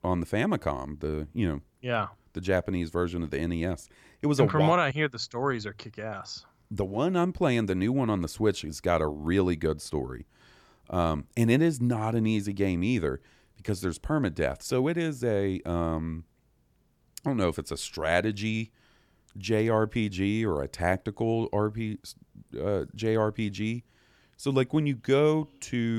on the famicom the you know yeah the japanese version of the nes it was a from wa- what i hear the stories are kick ass the one i'm playing the new one on the switch has got a really good story um, and it is not an easy game either because there's permanent death, so it is a um, I don't know if it's a strategy JRPG or a tactical RP uh, JRPG. So like when you go to